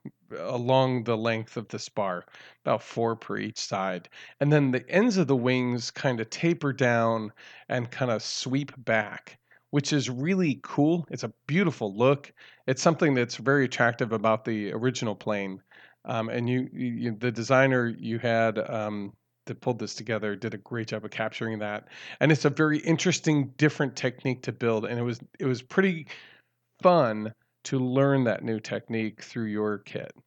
along the length of the spar, about four per each side, and then the ends of the wings kind of taper down and kind of sweep back. Which is really cool. It's a beautiful look. It's something that's very attractive about the original plane, um, and you, you, the designer you had um, that pulled this together, did a great job of capturing that. And it's a very interesting, different technique to build. And it was, it was pretty fun to learn that new technique through your kit.